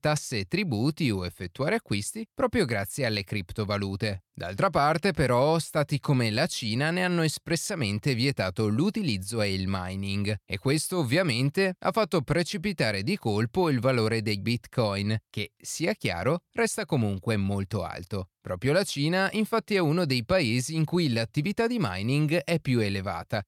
tasse e tributi o effettuare acquisti proprio grazie alle criptovalute. D'altra parte però stati come la Cina ne hanno espressamente vietato l'utilizzo e il mining e questo ovviamente ha fatto precipitare di colpo il valore dei bitcoin, che, sia chiaro, resta comunque molto alto. Proprio la Cina infatti è uno dei paesi in cui l'attività di mining è più elevata,